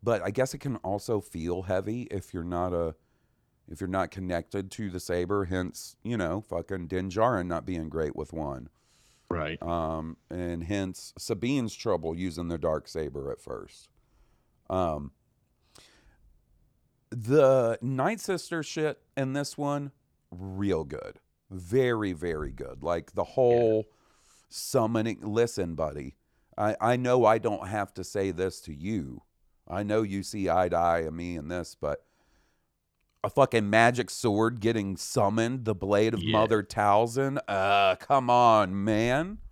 But I guess it can also feel heavy if you're not a if you're not connected to the saber, hence, you know, fucking Din and not being great with one. Right. Um, and hence Sabine's trouble using the dark saber at first. Um, the Night Sister shit in this one, real good. Very, very good. Like the whole yeah. summoning listen, buddy. I, I know I don't have to say this to you. I know you see eye to eye me in this, but a fucking magic sword getting summoned—the blade of yeah. Mother Talzin. Uh, come on, man.